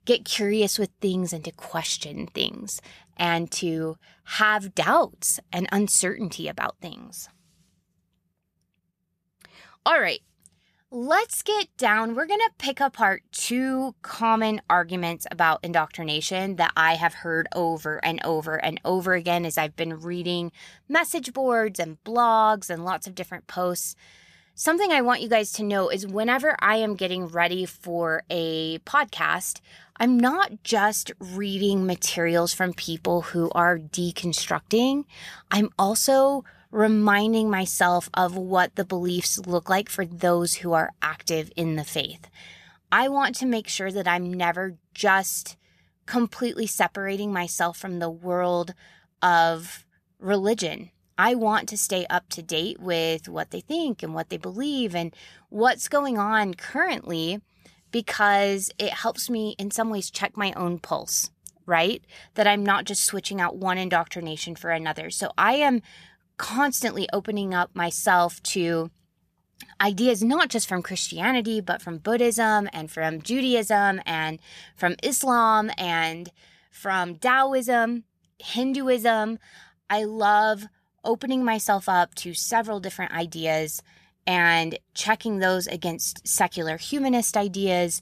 get curious with things and to question things and to have doubts and uncertainty about things. All right. Let's get down. We're going to pick apart two common arguments about indoctrination that I have heard over and over and over again as I've been reading message boards and blogs and lots of different posts. Something I want you guys to know is whenever I am getting ready for a podcast, I'm not just reading materials from people who are deconstructing, I'm also Reminding myself of what the beliefs look like for those who are active in the faith. I want to make sure that I'm never just completely separating myself from the world of religion. I want to stay up to date with what they think and what they believe and what's going on currently because it helps me, in some ways, check my own pulse, right? That I'm not just switching out one indoctrination for another. So I am. Constantly opening up myself to ideas, not just from Christianity, but from Buddhism and from Judaism and from Islam and from Taoism, Hinduism. I love opening myself up to several different ideas and checking those against secular humanist ideas,